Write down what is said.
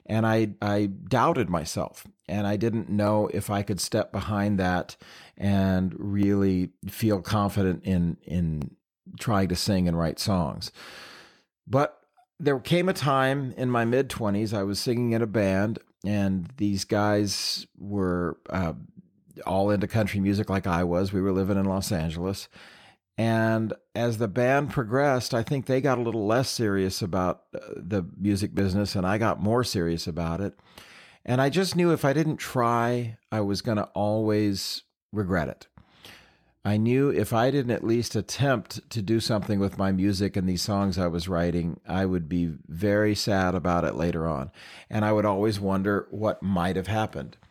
and I, I doubted myself. And I didn't know if I could step behind that and really feel confident in in Trying to sing and write songs. But there came a time in my mid 20s, I was singing in a band, and these guys were uh, all into country music like I was. We were living in Los Angeles. And as the band progressed, I think they got a little less serious about the music business, and I got more serious about it. And I just knew if I didn't try, I was going to always regret it. I knew if I didn't at least attempt to do something with my music and these songs I was writing, I would be very sad about it later on. And I would always wonder what might have happened.